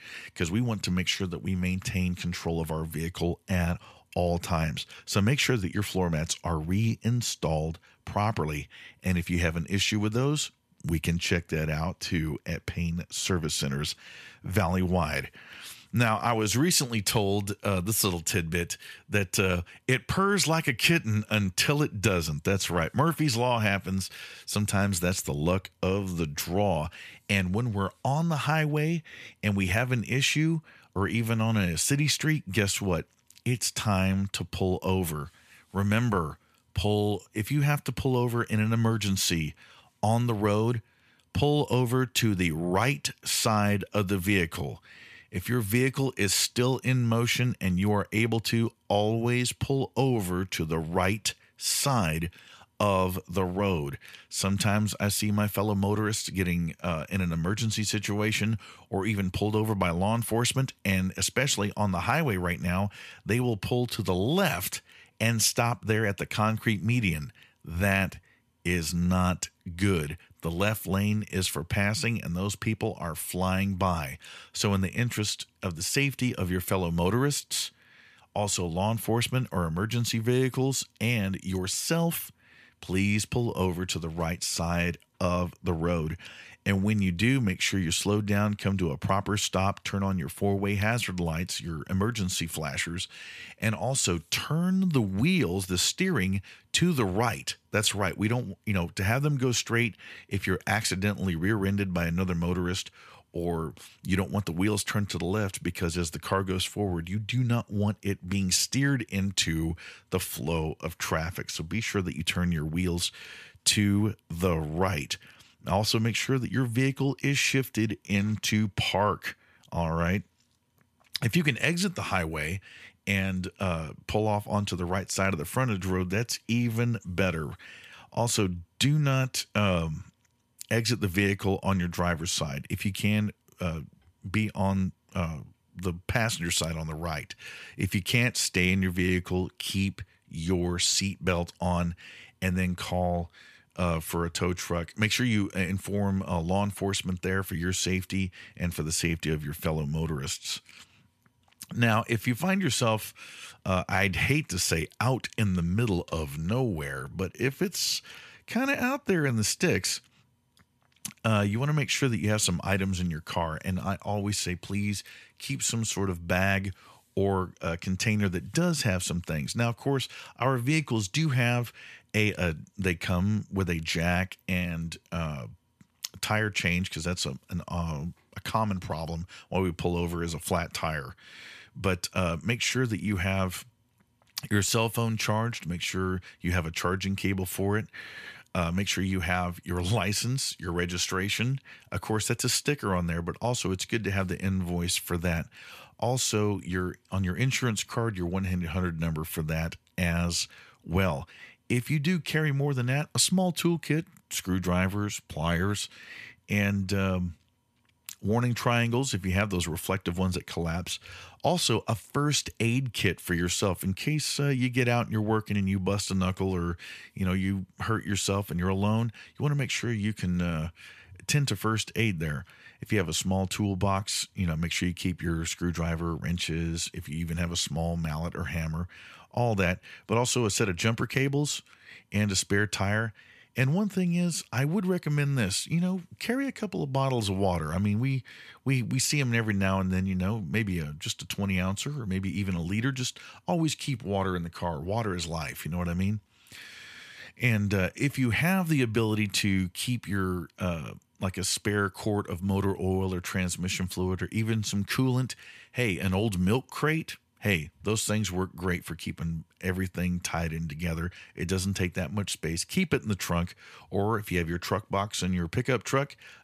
we want to make sure that we maintain control of our vehicle at all all times so make sure that your floor mats are reinstalled properly and if you have an issue with those we can check that out too at payne service centers valley wide now i was recently told uh, this little tidbit that uh, it purrs like a kitten until it doesn't that's right murphy's law happens sometimes that's the luck of the draw and when we're on the highway and we have an issue or even on a city street guess what it's time to pull over. Remember, pull if you have to pull over in an emergency on the road, pull over to the right side of the vehicle. If your vehicle is still in motion and you are able to always pull over to the right side, of the road. Sometimes I see my fellow motorists getting uh, in an emergency situation or even pulled over by law enforcement, and especially on the highway right now, they will pull to the left and stop there at the concrete median. That is not good. The left lane is for passing, and those people are flying by. So, in the interest of the safety of your fellow motorists, also law enforcement or emergency vehicles, and yourself, Please pull over to the right side of the road. And when you do, make sure you slow down, come to a proper stop, turn on your four way hazard lights, your emergency flashers, and also turn the wheels, the steering to the right. That's right. We don't, you know, to have them go straight if you're accidentally rear ended by another motorist or you don't want the wheels turned to the left because as the car goes forward you do not want it being steered into the flow of traffic so be sure that you turn your wheels to the right also make sure that your vehicle is shifted into park all right if you can exit the highway and uh pull off onto the right side of the frontage road that's even better also do not um Exit the vehicle on your driver's side. If you can, uh, be on uh, the passenger side on the right. If you can't stay in your vehicle, keep your seatbelt on and then call uh, for a tow truck. Make sure you inform uh, law enforcement there for your safety and for the safety of your fellow motorists. Now, if you find yourself, uh, I'd hate to say out in the middle of nowhere, but if it's kind of out there in the sticks, uh, you want to make sure that you have some items in your car, and I always say, please keep some sort of bag or a container that does have some things. Now, of course, our vehicles do have a; a they come with a jack and uh, tire change because that's a an, uh, a common problem. Why we pull over is a flat tire, but uh, make sure that you have your cell phone charged. Make sure you have a charging cable for it. Uh, make sure you have your license, your registration. Of course, that's a sticker on there, but also it's good to have the invoice for that. Also, your on your insurance card your one hundred number for that as well. If you do carry more than that, a small toolkit, screwdrivers, pliers, and um, Warning triangles if you have those reflective ones that collapse. Also, a first aid kit for yourself in case uh, you get out and you're working and you bust a knuckle or you know you hurt yourself and you're alone. You want to make sure you can uh, tend to first aid there. If you have a small toolbox, you know, make sure you keep your screwdriver, wrenches, if you even have a small mallet or hammer, all that, but also a set of jumper cables and a spare tire and one thing is i would recommend this you know carry a couple of bottles of water i mean we we we see them every now and then you know maybe a, just a 20-ouncer or maybe even a liter just always keep water in the car water is life you know what i mean and uh, if you have the ability to keep your uh, like a spare quart of motor oil or transmission fluid or even some coolant hey an old milk crate Hey, those things work great for keeping everything tied in together. It doesn't take that much space. Keep it in the trunk, or if you have your truck box and your pickup truck,